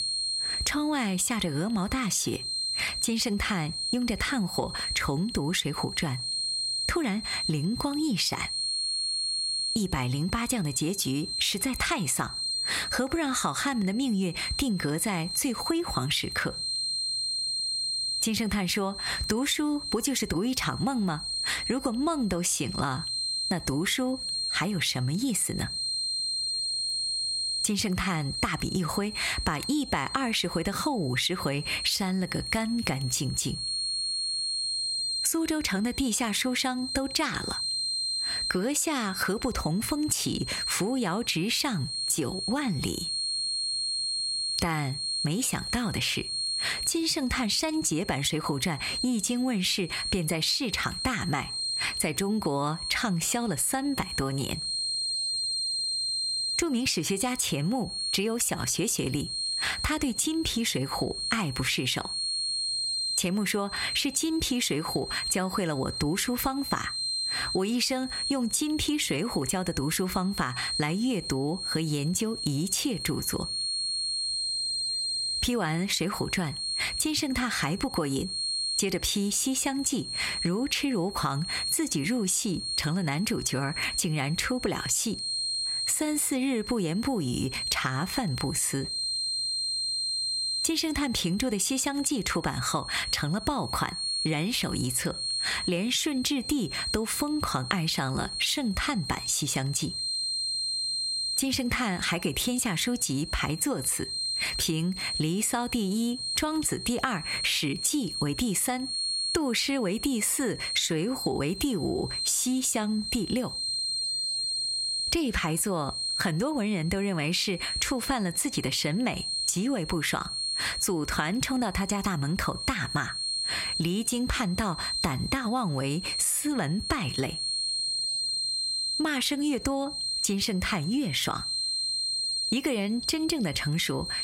窗外下着鹅毛大雪，金圣叹拥着炭火重读《水浒传》，突然灵光一闪：一百零八将的结局实在太丧。何不让好汉们的命运定格在最辉煌时刻？金圣叹说：“读书不就是读一场梦吗？如果梦都醒了，那读书还有什么意思呢？”金圣叹大笔一挥，把一百二十回的后五十回删了个干干净净。苏州城的地下书商都炸了：“阁下何不同风起，扶摇直上？”九万里。但没想到的是，金圣叹删节版《水浒传》一经问世，便在市场大卖，在中国畅销了三百多年。著名史学家钱穆只有小学学历，他对金皮水浒》爱不释手。钱穆说：“是金皮水浒》教会了我读书方法。”我一生用金批水浒教的读书方法来阅读和研究一切著作。批完水浒传，金圣叹还不过瘾，接着批西厢记，如痴如狂，自己入戏成了男主角儿，竟然出不了戏，三四日不言不语，茶饭不思。金圣叹评注的《西厢记》出版后，成了爆款，人手一册。连顺治帝都疯狂爱上了圣探版《西厢记》，金圣叹还给天下书籍排座次，评《离骚》第一，《庄子》第二，《史记》为第三，《杜诗》为第四，《水浒》为第五，《西厢》第六。这一排座，很多文人都认为是触犯了自己的审美，极为不爽，组团冲到他家大门口大骂。离经叛道、胆大妄为、斯文败类。骂声越多，金圣叹越爽。一个人真正的成熟